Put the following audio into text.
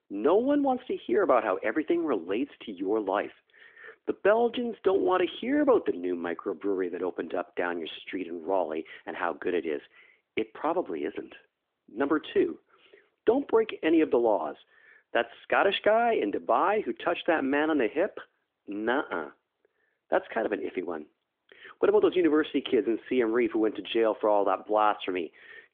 No one wants to hear about how everything relates to your life. The Belgians don't want to hear about the new microbrewery that opened up down your street in Raleigh and how good it is. It probably isn't. Number two Don't break any of the laws. That Scottish guy in Dubai who touched that man on the hip? Nuh uh. That's kind of an iffy one. What about those university kids in CM Reap who went to jail for all that blasphemy?